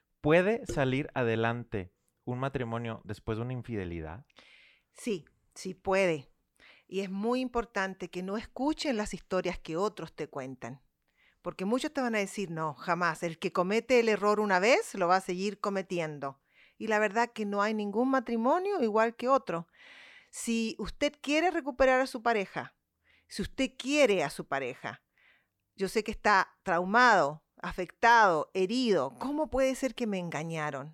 ¿puede salir adelante un matrimonio después de una infidelidad? Sí. Sí puede. Y es muy importante que no escuchen las historias que otros te cuentan. Porque muchos te van a decir, no, jamás. El que comete el error una vez lo va a seguir cometiendo. Y la verdad que no hay ningún matrimonio igual que otro. Si usted quiere recuperar a su pareja, si usted quiere a su pareja, yo sé que está traumado, afectado, herido, ¿cómo puede ser que me engañaron?